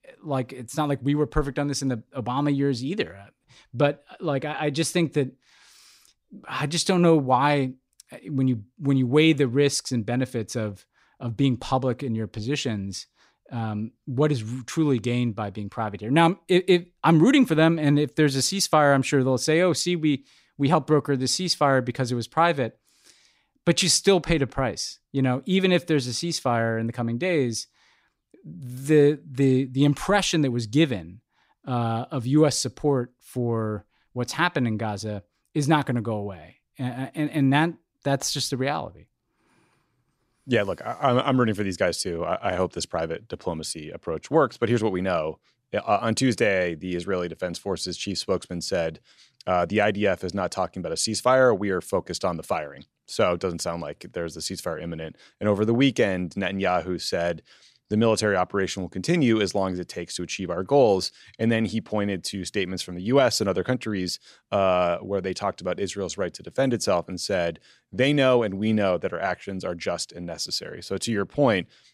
like it's not like we were perfect on this in the obama years either but like i just think that i just don't know why when you when you weigh the risks and benefits of of being public in your positions um, what is truly gained by being private here now? If, if i'm rooting for them, and if there's a ceasefire, i'm sure they'll say, oh, see, we, we helped broker the ceasefire because it was private. but you still paid a price. you know, even if there's a ceasefire in the coming days, the, the, the impression that was given uh, of u.s. support for what's happened in gaza is not going to go away. and, and, and that, that's just the reality. Yeah, look, I'm rooting for these guys too. I hope this private diplomacy approach works. But here's what we know on Tuesday, the Israeli Defense Forces chief spokesman said, uh, The IDF is not talking about a ceasefire. We are focused on the firing. So it doesn't sound like there's a ceasefire imminent. And over the weekend, Netanyahu said, the military operation will continue as long as it takes to achieve our goals. And then he pointed to statements from the US and other countries uh, where they talked about Israel's right to defend itself and said, they know and we know that our actions are just and necessary. So to your point,